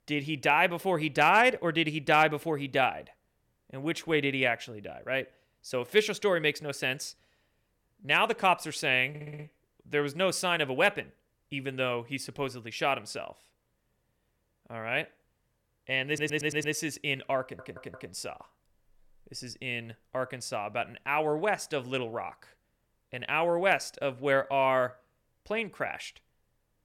Did he die before he died, or did he die before he died? And which way did he actually die, right? So, official story makes no sense. Now, the cops are saying there was no sign of a weapon, even though he supposedly shot himself. All right. And this is in Arkansas. This is in Arkansas, about an hour west of Little Rock, an hour west of where our plane crashed